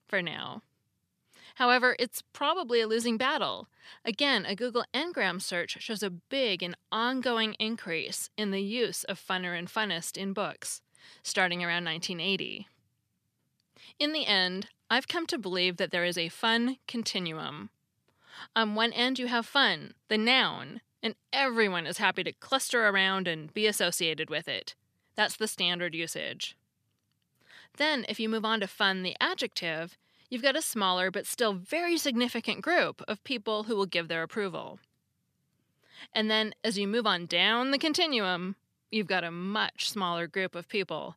for now. However, it's probably a losing battle. Again, a Google Ngram search shows a big and ongoing increase in the use of funner and funnest in books, starting around 1980. In the end, I've come to believe that there is a fun continuum. On one end, you have fun, the noun, and everyone is happy to cluster around and be associated with it. That's the standard usage. Then, if you move on to fun, the adjective, you've got a smaller but still very significant group of people who will give their approval. And then, as you move on down the continuum, You've got a much smaller group of people